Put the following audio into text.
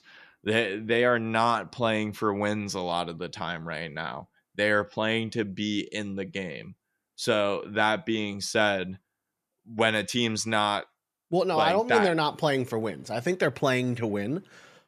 They, they are not playing for wins a lot of the time right now. They are playing to be in the game so that being said when a team's not well no i don't that, mean they're not playing for wins i think they're playing to win